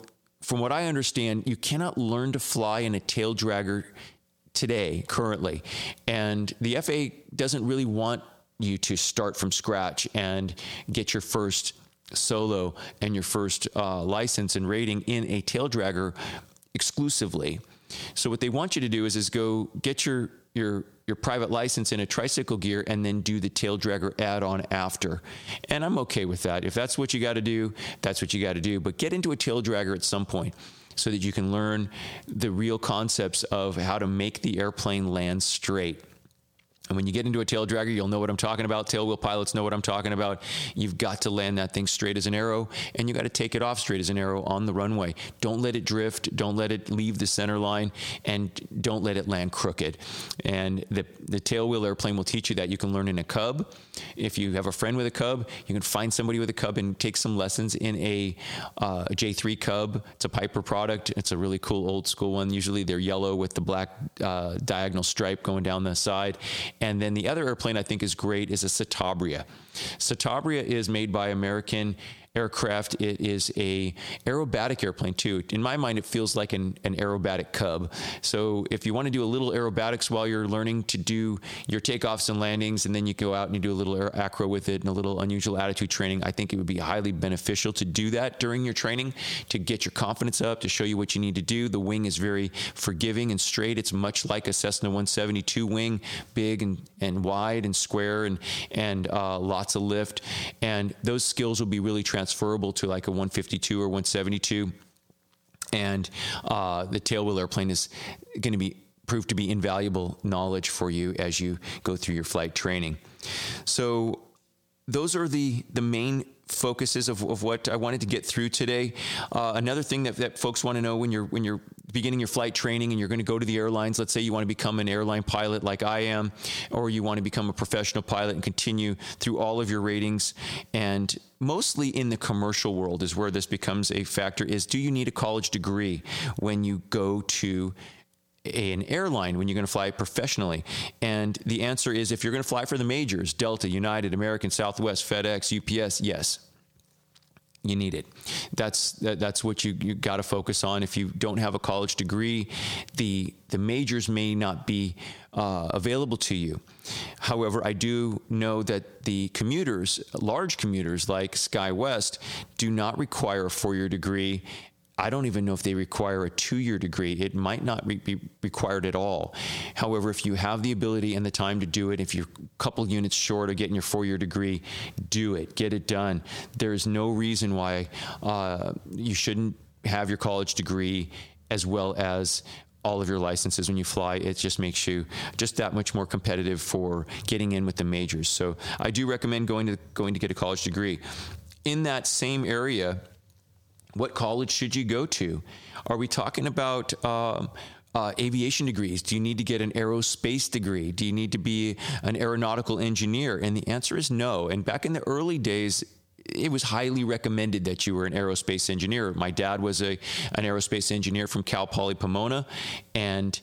from what I understand, you cannot learn to fly in a tail dragger today, currently. And the FAA doesn't really want you to start from scratch and get your first solo and your first uh, license and rating in a tail dragger exclusively. So what they want you to do is, is go get your your your private license in a tricycle gear and then do the tail dragger add-on after and i'm okay with that if that's what you got to do that's what you got to do but get into a tail dragger at some point so that you can learn the real concepts of how to make the airplane land straight and when you get into a tail dragger you'll know what i'm talking about tailwheel pilots know what i'm talking about you've got to land that thing straight as an arrow and you got to take it off straight as an arrow on the runway don't let it drift don't let it leave the center line and don't let it land crooked and the the tailwheel airplane will teach you that you can learn in a cub if you have a friend with a cub, you can find somebody with a cub and take some lessons in a uh, J3 Cub. It's a Piper product. It's a really cool old school one. Usually they're yellow with the black uh, diagonal stripe going down the side. And then the other airplane I think is great is a Satabria. Satabria is made by American aircraft it is a aerobatic airplane too in my mind it feels like an, an aerobatic cub so if you want to do a little aerobatics while you're learning to do your takeoffs and landings and then you go out and you do a little acro with it and a little unusual attitude training i think it would be highly beneficial to do that during your training to get your confidence up to show you what you need to do the wing is very forgiving and straight it's much like a cessna 172 wing big and and wide and square and, and uh, lots of lift and those skills will be really transferable to like a 152 or 172, and uh, the tailwheel airplane is going to be proved to be invaluable knowledge for you as you go through your flight training. So, those are the the main focuses of of what I wanted to get through today. Uh, another thing that that folks want to know when you're when you're beginning your flight training and you're going to go to the airlines let's say you want to become an airline pilot like I am or you want to become a professional pilot and continue through all of your ratings and mostly in the commercial world is where this becomes a factor is do you need a college degree when you go to a, an airline when you're going to fly professionally and the answer is if you're going to fly for the majors delta united american southwest fedex ups yes you need it that's that's what you, you got to focus on. If you don't have a college degree, the the majors may not be uh, available to you. However, I do know that the commuters, large commuters like SkyWest, do not require a four year degree. I don't even know if they require a two year degree. It might not re- be required at all. However, if you have the ability and the time to do it, if you're a couple units short of getting your four year degree, do it. Get it done. There is no reason why. Uh, you shouldn't have your college degree as well as all of your licenses when you fly. It just makes you just that much more competitive for getting in with the majors. So I do recommend going to going to get a college degree in that same area. What college should you go to? Are we talking about uh, uh, aviation degrees? Do you need to get an aerospace degree? Do you need to be an aeronautical engineer? And the answer is no. And back in the early days. It was highly recommended that you were an aerospace engineer. My dad was a an aerospace engineer from Cal Poly Pomona, and